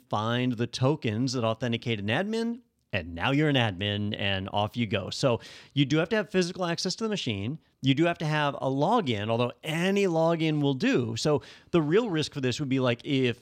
find the tokens that authenticate an admin. And now you're an admin, and off you go. So you do have to have physical access to the machine. You do have to have a login, although any login will do. So the real risk for this would be like if